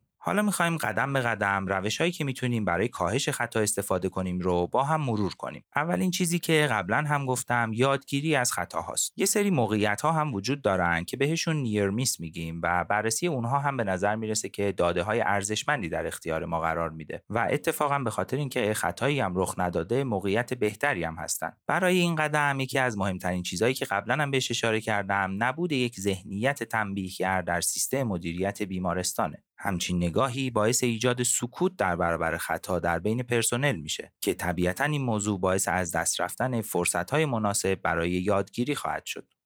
حالا میخوایم قدم به قدم روش هایی که میتونیم برای کاهش خطا استفاده کنیم رو با هم مرور کنیم. اولین چیزی که قبلا هم گفتم یادگیری از خطا هاست. یه سری موقعیت ها هم وجود دارن که بهشون نیر میس میگیم و بررسی اونها هم به نظر میرسه که داده های ارزشمندی در اختیار ما قرار میده و اتفاقا به خاطر اینکه خطایی هم رخ نداده موقعیت بهتری هم هستن. برای این قدم یکی از مهمترین چیزهایی که قبلا هم بهش اشاره کردم نبود یک ذهنیت تنبیه در سیستم مدیریت بیمارستانه. همچین نگاهی باعث ایجاد سکوت در برابر خطا در بین پرسنل میشه که طبیعتاً این موضوع باعث از دست رفتن فرصت‌های مناسب برای یادگیری خواهد شد.